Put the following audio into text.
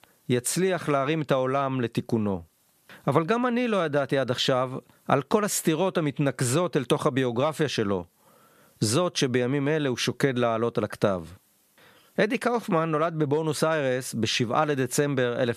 יצליח להרים את העולם לתיקונו. אבל גם אני לא ידעתי עד עכשיו על כל הסתירות המתנקזות אל תוך הביוגרפיה שלו, זאת שבימים אלה הוא שוקד לעלות על הכתב. אדי קאופמן נולד בבונוס איירס ב-7 לדצמבר